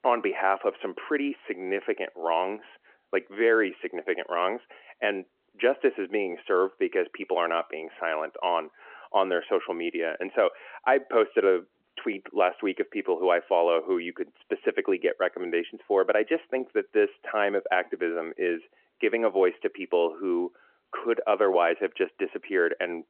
on behalf of some pretty significant wrongs, like very significant wrongs. And Justice is being served because people are not being silent on, on their social media, and so I posted a tweet last week of people who I follow who you could specifically get recommendations for. But I just think that this time of activism is giving a voice to people who could otherwise have just disappeared, and